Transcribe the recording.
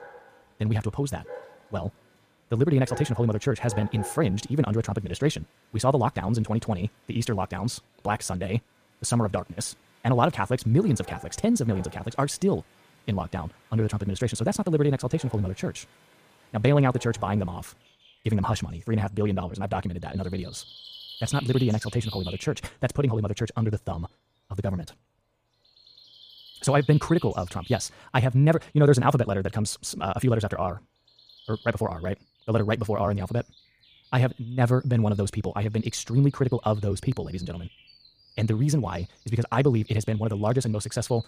then we have to oppose that. Well, the liberty and exaltation of Holy Mother Church has been infringed even under a Trump administration. We saw the lockdowns in 2020, the Easter lockdowns, Black Sunday, the summer of darkness, and a lot of Catholics, millions of Catholics, tens of millions of Catholics, are still. In lockdown under the Trump administration. So that's not the liberty and exaltation of Holy Mother Church. Now, bailing out the church, buying them off, giving them hush money, $3.5 billion, and I've documented that in other videos, that's not liberty and exaltation of Holy Mother Church. That's putting Holy Mother Church under the thumb of the government. So I've been critical of Trump, yes. I have never, you know, there's an alphabet letter that comes uh, a few letters after R, or right before R, right? The letter right before R in the alphabet. I have never been one of those people. I have been extremely critical of those people, ladies and gentlemen. And the reason why is because I believe it has been one of the largest and most successful